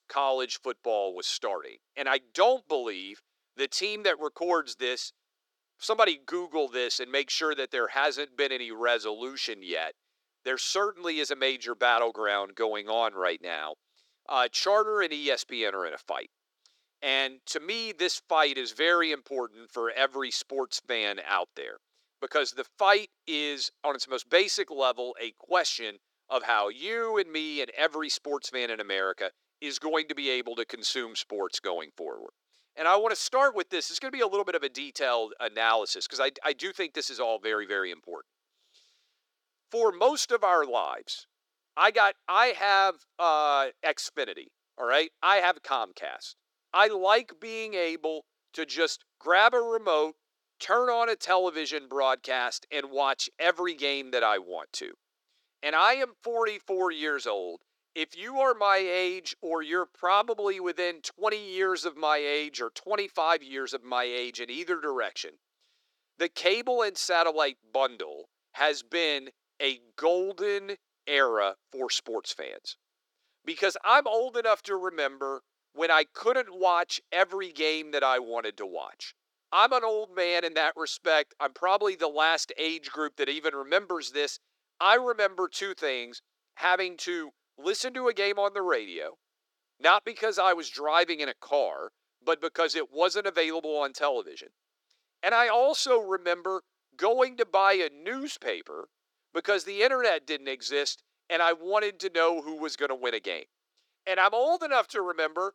college football was starting. And I don't believe the team that records this, somebody Google this and make sure that there hasn't been any resolution yet. There certainly is a major battleground going on right now. Uh, charter and ESPN are in a fight. And to me, this fight is very important for every sports fan out there because the fight is, on its most basic level, a question of how you and me and every sports fan in America is going to be able to consume sports going forward. And I want to start with this. It's going to be a little bit of a detailed analysis because I, I do think this is all very, very important. For most of our lives, I, got, I have uh, Xfinity, all right? I have Comcast. I like being able to just grab a remote, turn on a television broadcast, and watch every game that I want to. And I am 44 years old. If you are my age, or you're probably within 20 years of my age or 25 years of my age in either direction, the cable and satellite bundle has been a golden era for sports fans because I'm old enough to remember. When I couldn't watch every game that I wanted to watch, I'm an old man in that respect. I'm probably the last age group that even remembers this. I remember two things having to listen to a game on the radio, not because I was driving in a car, but because it wasn't available on television. And I also remember going to buy a newspaper because the internet didn't exist and I wanted to know who was going to win a game. And I'm old enough to remember